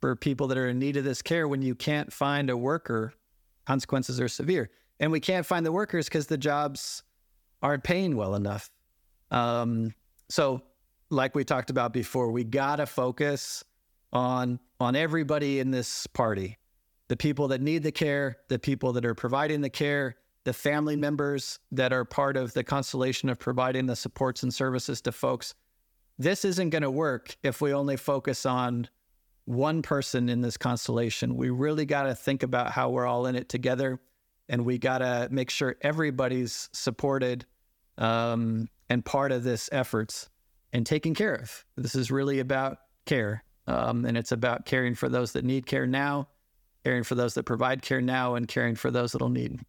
for people that are in need of this care when you can't find a worker. Consequences are severe, and we can't find the workers because the jobs aren't paying well enough. Um, so. Like we talked about before, we got to focus on, on everybody in this party, the people that need the care, the people that are providing the care, the family members that are part of the constellation of providing the supports and services to folks. This isn't going to work if we only focus on one person in this constellation. We really got to think about how we're all in it together, and we got to make sure everybody's supported um, and part of this effort's. And taken care of. This is really about care. Um, and it's about caring for those that need care now, caring for those that provide care now, and caring for those that will need